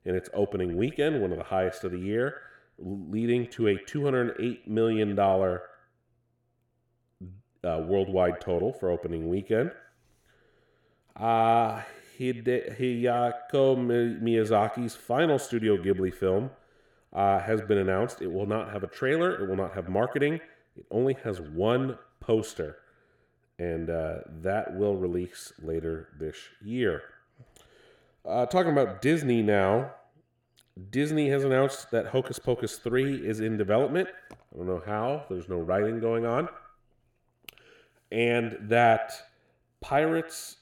in its opening weekend, one of the highest of the year, leading to a $208 million uh, worldwide total for opening weekend. Uh, Hideyako Miyazaki's final Studio Ghibli film uh, has been announced. It will not have a trailer, it will not have marketing, it only has one poster, and uh, that will release later this year. Uh, talking about Disney now, Disney has announced that Hocus Pocus 3 is in development. I don't know how, there's no writing going on, and that. Pirates,